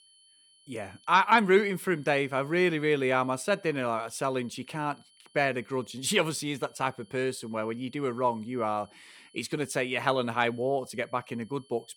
yeah I, i'm rooting for him dave i really really am i said dinner. like selling she can't bear the grudge and she obviously is that type of person where when you do a wrong, you are it's going to take you hell and high water to get back in a good box,